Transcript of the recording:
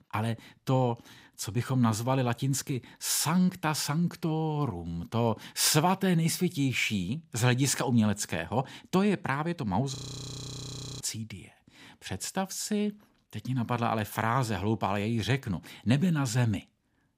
ale to, co bychom nazvali latinsky sancta sanctorum, to svaté nejsvětější z hlediska uměleckého, to je právě to mausoleum Placidie. Představ si, teď mi napadla ale fráze hloupá, ale já řeknu, nebe na zemi.